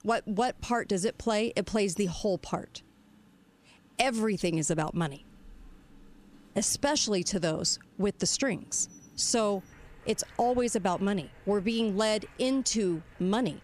what what part does it play? It plays the whole part. Everything is about money, especially to those with the strings so it's always about money. We're being led into money.